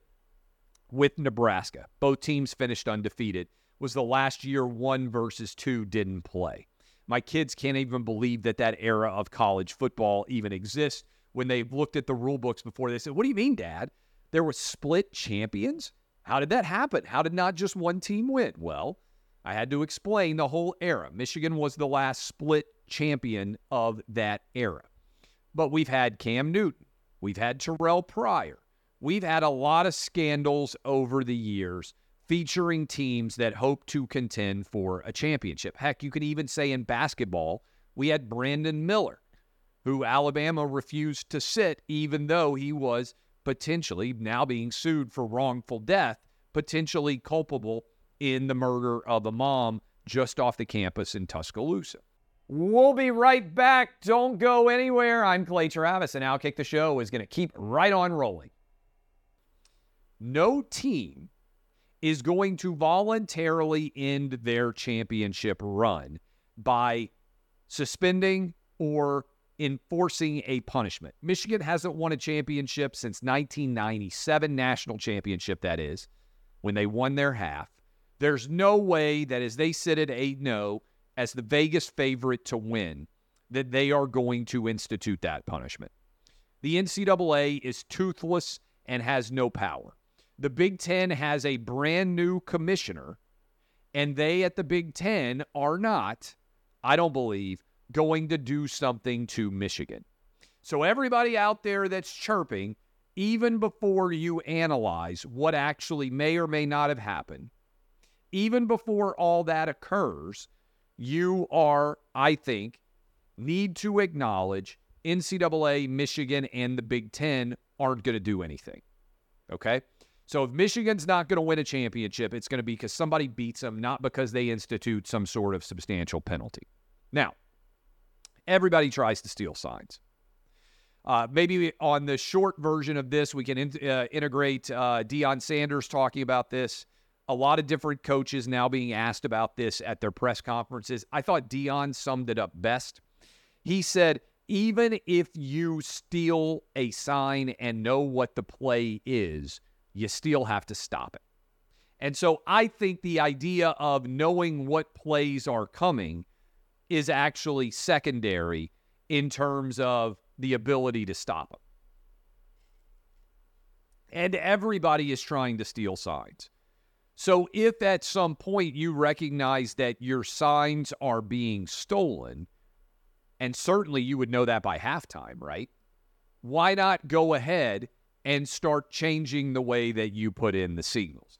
with Nebraska. Both teams finished undefeated. It was the last year one versus two didn't play. My kids can't even believe that that era of college football even exists. When they looked at the rule books before, they said, What do you mean, Dad? There were split champions? How did that happen? How did not just one team win? Well, I had to explain the whole era. Michigan was the last split champion of that era. But we've had Cam Newton. We've had Terrell Pryor. We've had a lot of scandals over the years featuring teams that hope to contend for a championship. Heck, you could even say in basketball, we had Brandon Miller who Alabama refused to sit, even though he was potentially now being sued for wrongful death, potentially culpable in the murder of a mom just off the campus in Tuscaloosa. We'll be right back. Don't go anywhere. I'm Clay Travis, and I'll kick the show is going to keep right on rolling. No team is going to voluntarily end their championship run by suspending or Enforcing a punishment. Michigan hasn't won a championship since 1997, national championship, that is, when they won their half. There's no way that, as they sit at a no as the Vegas favorite to win, that they are going to institute that punishment. The NCAA is toothless and has no power. The Big Ten has a brand new commissioner, and they at the Big Ten are not, I don't believe, Going to do something to Michigan. So, everybody out there that's chirping, even before you analyze what actually may or may not have happened, even before all that occurs, you are, I think, need to acknowledge NCAA, Michigan, and the Big Ten aren't going to do anything. Okay? So, if Michigan's not going to win a championship, it's going to be because somebody beats them, not because they institute some sort of substantial penalty. Now, everybody tries to steal signs uh, maybe we, on the short version of this we can in, uh, integrate uh, dion sanders talking about this a lot of different coaches now being asked about this at their press conferences i thought dion summed it up best he said even if you steal a sign and know what the play is you still have to stop it and so i think the idea of knowing what plays are coming is actually secondary in terms of the ability to stop them. And everybody is trying to steal signs. So if at some point you recognize that your signs are being stolen, and certainly you would know that by halftime, right? Why not go ahead and start changing the way that you put in the signals?